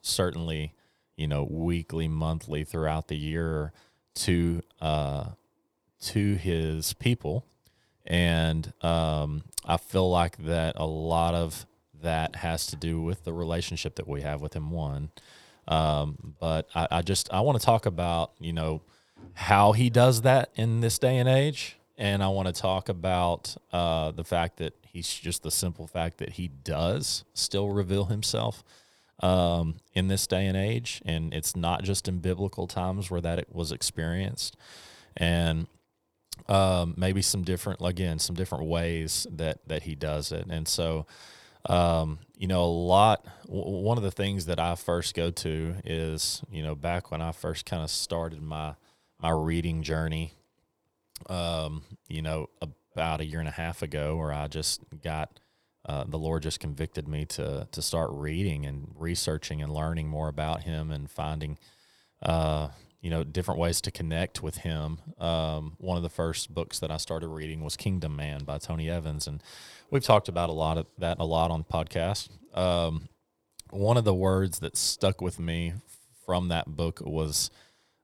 certainly, you know weekly, monthly, throughout the year, to uh, to his people, and um, I feel like that a lot of that has to do with the relationship that we have with him. One, um, but I, I just I want to talk about you know how he does that in this day and age, and I want to talk about uh, the fact that he's just the simple fact that he does still reveal himself. Um, in this day and age, and it's not just in biblical times where that it was experienced, and um, maybe some different again, some different ways that that he does it, and so, um, you know, a lot. W- one of the things that I first go to is, you know, back when I first kind of started my my reading journey, um, you know, about a year and a half ago, where I just got. Uh, the Lord just convicted me to to start reading and researching and learning more about Him and finding, uh, you know, different ways to connect with Him. Um, one of the first books that I started reading was Kingdom Man by Tony Evans, and we've talked about a lot of that a lot on podcast. Um, one of the words that stuck with me from that book was